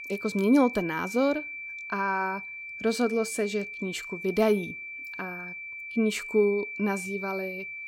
jako změnilo ten názor a rozhodlo se, že knížku vydají. A knížku nazývali